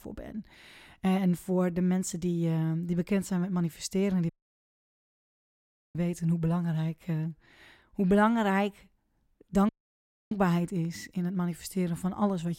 voor ben. En voor de mensen die, uh, die bekend zijn met manifesteren, die weten hoe belangrijk, uh, hoe belangrijk dankbaarheid is in het manifesteren van alles wat